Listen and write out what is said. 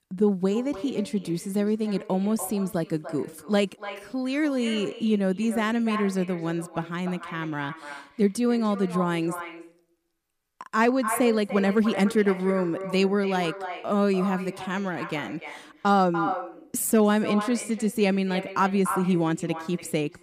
the way that he introduces everything it almost seems like a goof. Like clearly, you know, these animators are the ones behind the camera. They're doing all the drawings. I would say like whenever he entered a room, they were like, "Oh, you have the camera again." Um so I'm interested to see, I mean like obviously he wanted a keepsake,